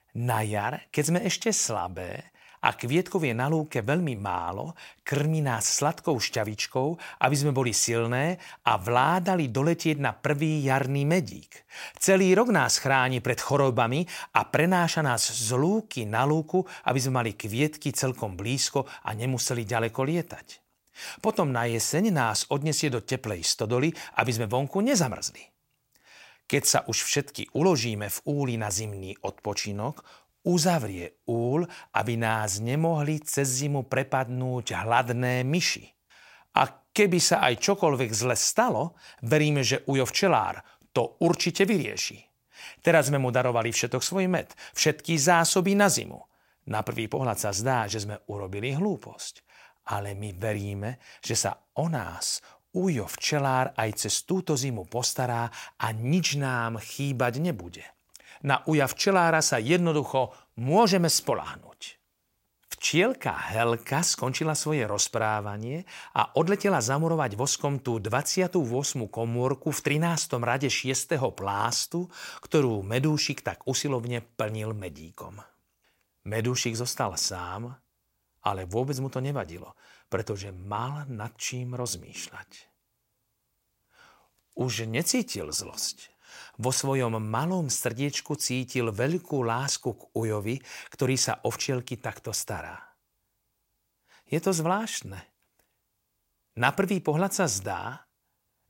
Na jar, keď sme ešte slabé, a kvietkovie na lúke veľmi málo, krmi nás sladkou šťavičkou, aby sme boli silné a vládali doletieť na prvý jarný medík. Celý rok nás chráni pred chorobami a prenáša nás z lúky na lúku, aby sme mali kvietky celkom blízko a nemuseli ďaleko lietať. Potom na jeseň nás odniesie do teplej stodoly, aby sme vonku nezamrzli. Keď sa už všetky uložíme v úli na zimný odpočinok, uzavrie úl, aby nás nemohli cez zimu prepadnúť hladné myši. A keby sa aj čokoľvek zle stalo, veríme, že Ujo včelár to určite vyrieši. Teraz sme mu darovali všetok svoj med, všetky zásoby na zimu. Na prvý pohľad sa zdá, že sme urobili hlúposť, ale my veríme, že sa o nás Ujo včelár aj cez túto zimu postará a nič nám chýbať nebude na uja včelára sa jednoducho môžeme spoláhnuť. Včielka Helka skončila svoje rozprávanie a odletela zamurovať voskom tú 28. komórku v 13. rade 6. plástu, ktorú Medúšik tak usilovne plnil medíkom. Medúšik zostal sám, ale vôbec mu to nevadilo, pretože mal nad čím rozmýšľať. Už necítil zlosť. Vo svojom malom srdiečku cítil veľkú lásku k Ujovi, ktorý sa o takto stará. Je to zvláštne. Na prvý pohľad sa zdá,